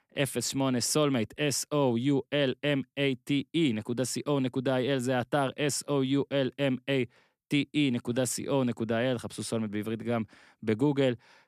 סולמייט, s o u l m a t ecoil זה האתר s-o-u-l-m-a. t e te.co.il, חפשו סולמת בעברית גם בגוגל,